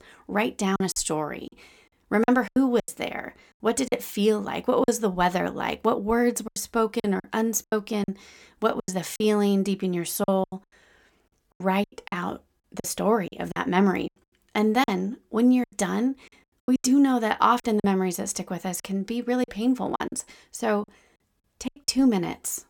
write down a story. Remember who was there. What did it feel like? What was the weather like? What words were spoken or unspoken? What was the feeling deep in your soul? Write out the story of that memory. And then when you're done, we do know that often the memories that stick with us can be really painful ones. So take two minutes